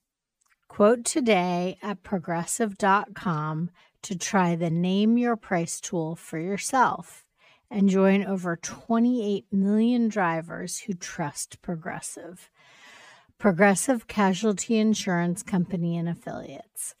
Quote today at progressive.com to try the name your price tool for yourself and join over 28 million drivers who trust Progressive. Progressive Casualty Insurance Company and Affiliates.